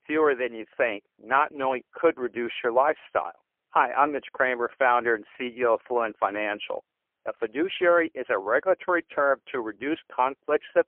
Fewer than you think, not knowing could reduce your lifestyle. Hi, I'm Mitch Kramer, founder and CEO of Fluent Financial. A fiduciary is a regulatory term to reduce conflicts